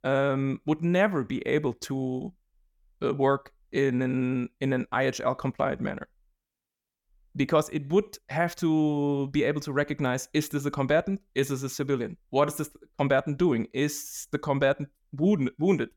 um, would never be able to uh, work in an, in an IHL compliant manner. Because it would have to be able to recognize: Is this a combatant? Is this a civilian? What is this combatant doing? Is the combatant wound, wounded?